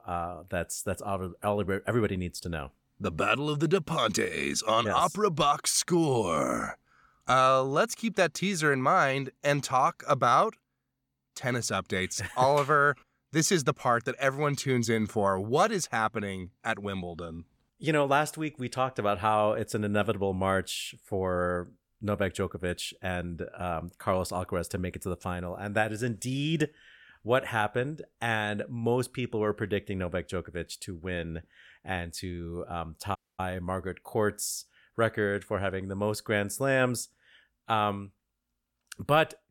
that's, that's all, all everybody needs to know. The Battle of the DePontes on yes. Opera Box Score. Uh, let's keep that teaser in mind and talk about tennis updates. Oliver, this is the part that everyone tunes in for. What is happening at Wimbledon? You know, last week we talked about how it's an inevitable march for Novak Djokovic and um, Carlos Alcaraz to make it to the final, and that is indeed what happened. And most people were predicting Novak Djokovic to win and to um, tie Margaret Court's record for having the most Grand Slams, um, but